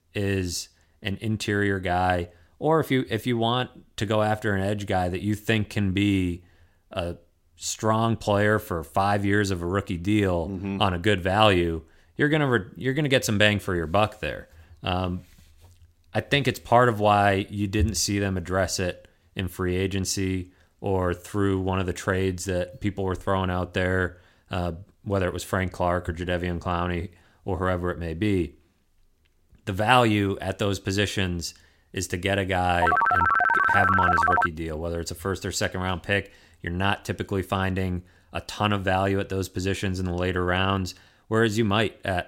is an interior guy or if you if you want to go after an edge guy that you think can be a Strong player for five years of a rookie deal mm-hmm. on a good value. You're gonna re- you're gonna get some bang for your buck there. Um, I think it's part of why you didn't see them address it in free agency or through one of the trades that people were throwing out there. Uh, whether it was Frank Clark or Jadavian Clowney or whoever it may be, the value at those positions is to get a guy and have him on his rookie deal, whether it's a first or second round pick you're not typically finding a ton of value at those positions in the later rounds whereas you might at